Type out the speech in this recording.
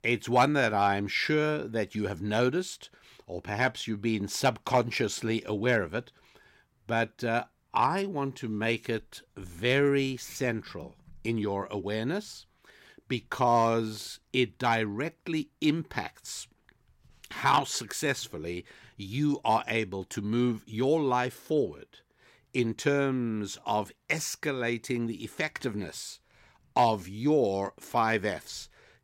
it's one that i'm sure that you have noticed or perhaps you've been subconsciously aware of it but uh, i want to make it very central in your awareness because it directly impacts how successfully you are able to move your life forward in terms of escalating the effectiveness of your five F's